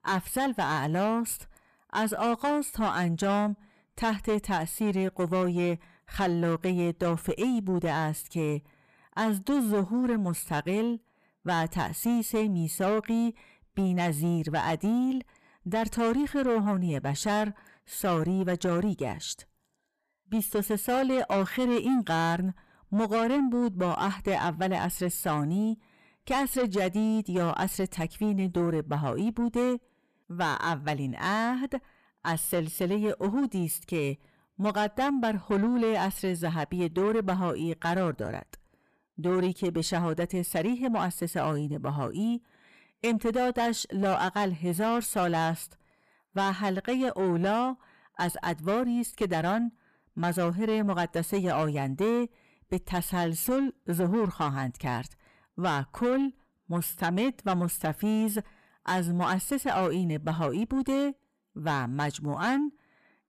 افضل و اعلاست از آغاز تا انجام تحت تأثیر قوای خلاقه ای بوده است که از دو ظهور مستقل و تأسیس میساقی بینظیر و عدیل در تاریخ روحانی بشر ساری و جاری گشت. 23 سال آخر این قرن مقارن بود با عهد اول عصر ثانی که عصر جدید یا عصر تکوین دور بهایی بوده و اولین عهد از سلسله اهودی است که مقدم بر حلول عصر ذهبی دور بهایی قرار دارد. دوری که به شهادت سریح مؤسس آین بهایی امتدادش لاعقل هزار سال است و حلقه اولا از ادواری است که در آن مظاهر مقدسه آینده به تسلسل ظهور خواهند کرد و کل مستمد و مستفیز از مؤسس آین بهایی بوده و مجموعا